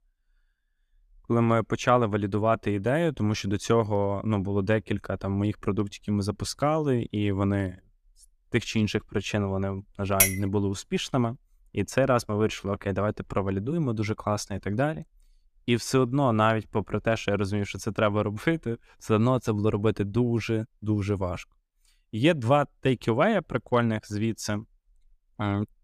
Коли ми почали валідувати ідею, тому що до цього ну, було декілька там моїх продуктів, які ми запускали, і вони з тих чи інших причин, вони, на жаль, не були успішними. І цей раз ми вирішили, окей, давайте провалідуємо, дуже класно і так далі. І все одно, навіть попри те, що я розумів, що це треба робити, все одно це було робити дуже-дуже важко. Є два тейк-авея прикольних звідси.